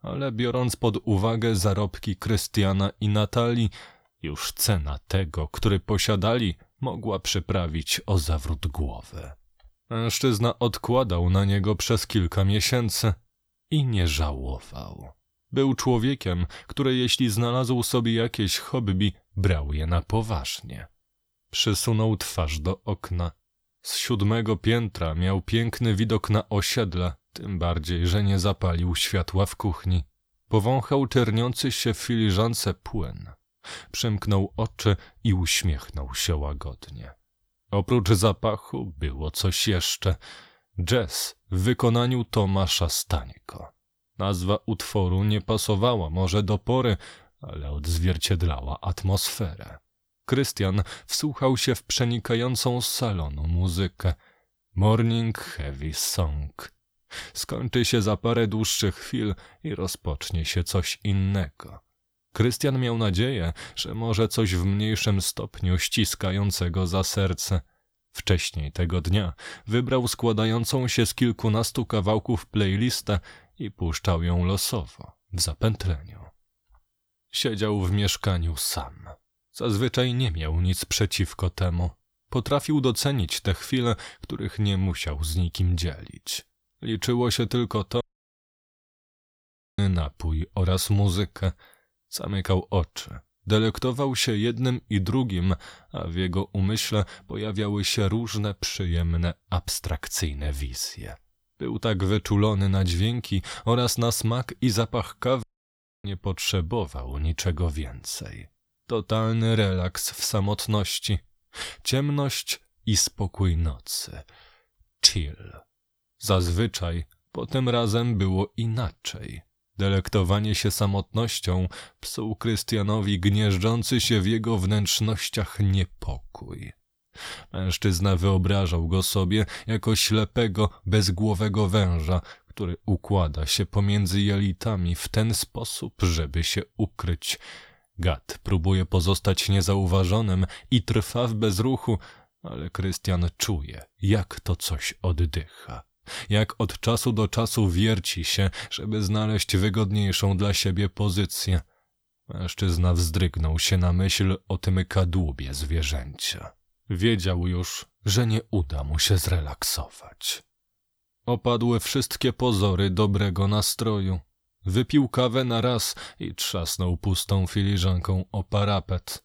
ale biorąc pod uwagę zarobki Krystiana i Natalii, już cena tego, który posiadali, mogła przyprawić o zawrót głowy. Mężczyzna odkładał na niego przez kilka miesięcy i nie żałował. Był człowiekiem, który jeśli znalazł sobie jakieś hobby, brał je na poważnie. Przysunął twarz do okna. Z siódmego piętra miał piękny widok na osiedle, tym bardziej, że nie zapalił światła w kuchni. Powąchał czerniący się w filiżance płyn, przemknął oczy i uśmiechnął się łagodnie. Oprócz zapachu było coś jeszcze. Jazz w wykonaniu Tomasza Stańko. Nazwa utworu nie pasowała może do pory, ale odzwierciedlała atmosferę. Krystian wsłuchał się w przenikającą z salonu muzykę: morning heavy song. Skończy się za parę dłuższych chwil i rozpocznie się coś innego. Krystian miał nadzieję, że może coś w mniejszym stopniu ściskającego za serce. Wcześniej tego dnia wybrał składającą się z kilkunastu kawałków playlistę i puszczał ją losowo w zapętleniu. Siedział w mieszkaniu sam. Zazwyczaj nie miał nic przeciwko temu. Potrafił docenić te chwile, których nie musiał z nikim dzielić. Liczyło się tylko to, ulubiony napój oraz muzykę zamykał oczy, delektował się jednym i drugim, a w jego umyśle pojawiały się różne przyjemne, abstrakcyjne wizje. Był tak wyczulony na dźwięki oraz na smak i zapach kawy, nie potrzebował niczego więcej. Totalny relaks w samotności, ciemność i spokój nocy. Chill. Zazwyczaj, potem razem było inaczej. Delektowanie się samotnością psuł Krystianowi gnieżdżący się w jego wnętrznościach niepokój. Mężczyzna wyobrażał go sobie jako ślepego, bezgłowego węża, który układa się pomiędzy jelitami w ten sposób, żeby się ukryć. Gad próbuje pozostać niezauważonym i trwa w bezruchu, ale Krystian czuje, jak to coś oddycha jak od czasu do czasu wierci się, żeby znaleźć wygodniejszą dla siebie pozycję. Mężczyzna wzdrygnął się na myśl o tym kadłubie zwierzęcia. Wiedział już, że nie uda mu się zrelaksować. Opadły wszystkie pozory dobrego nastroju. Wypił kawę naraz i trzasnął pustą filiżanką o parapet